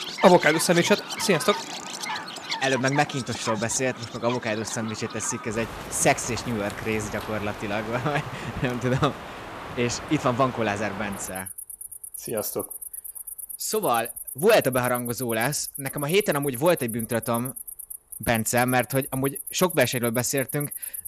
A szendvicset, sziasztok! Előbb meg Mekintosról beszélt, most meg avokádus szendvicset eszik, ez egy szex és New York rész gyakorlatilag. Valamint. Nem tudom. És itt van Vanko Lázer Bence. Sziasztok! Szóval... Volt a beharangozó lesz, nekem a héten amúgy volt egy büntetem, Bence, mert hogy amúgy sok versenyről beszéltünk,